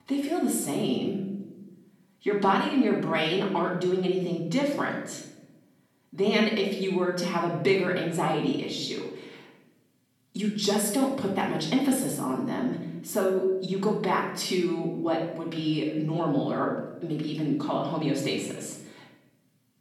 they feel the same. Your body and your brain aren't doing anything different than if you were to have a bigger anxiety issue. You just don't put that much emphasis on them. So you go back to what would be normal, or maybe even call it homeostasis.